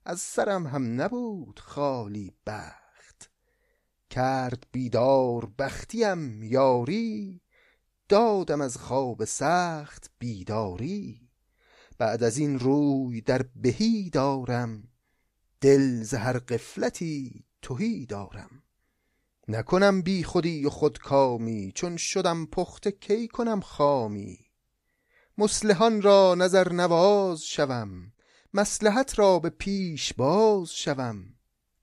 از سرم هم نبود خالی ب. کرد بیدار بختیم یاری دادم از خواب سخت بیداری بعد از این روی در بهی دارم دل ز هر قفلتی تهی دارم نکنم بی خودی کامی چون شدم پخته کی کنم خامی مصلحان را نظر نواز شوم مصلحت را به پیش باز شوم